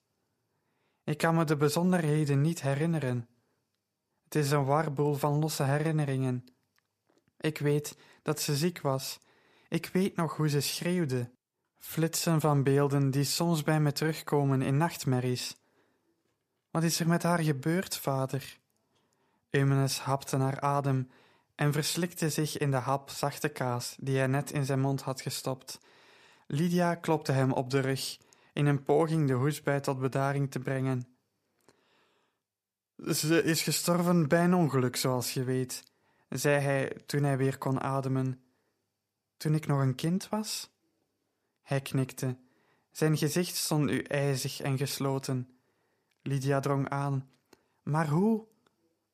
Ik kan me de bijzonderheden niet herinneren. Het is een warboel van losse herinneringen. Ik weet dat ze ziek was, ik weet nog hoe ze schreeuwde. Flitsen van beelden die soms bij me terugkomen in nachtmerries. Wat is er met haar gebeurd, vader? Eumenes hapte naar adem en verslikte zich in de hap zachte kaas, die hij net in zijn mond had gestopt. Lydia klopte hem op de rug, in een poging de hoesbij tot bedaring te brengen. Ze is gestorven bij een ongeluk, zoals je weet, zei hij, toen hij weer kon ademen. Toen ik nog een kind was? Hij knikte, zijn gezicht stond u ijzig en gesloten. Lydia drong aan. Maar hoe?